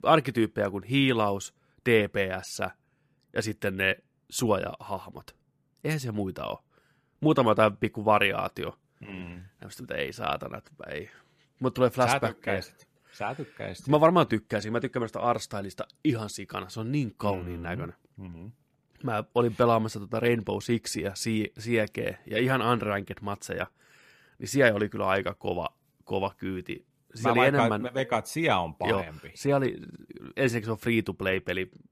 arkkityyppiä kuin hiilaus. DPS ja sitten ne suojahahmot. Eihän se muita ole. Muutama tää pikku variaatio. Mm-hmm. Näistä, mitä ei saatana. Että ei. Mutta tulee flashback. Sä tykkäistö. Sä tykkäistö. Mä varmaan tykkäisin. Mä tykkään Arstailista ihan sikana. Se on niin kaunin mm-hmm. näköinen. Mä olin pelaamassa tuota Rainbow Sixia, ja ja ihan Unranked-matseja. Niin siellä oli kyllä aika kova, kova kyyti siellä mä me enemmän... että siellä on parempi. Siellä oli, ensinnäkin se on free-to-play-peli,